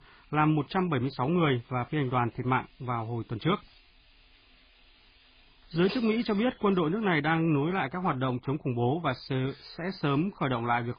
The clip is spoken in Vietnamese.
làm 176 người và phi hành đoàn thiệt mạng vào hồi tuần trước. Giới chức Mỹ cho biết quân đội nước này đang nối lại các hoạt động chống khủng bố và sẽ sớm khởi động lại việc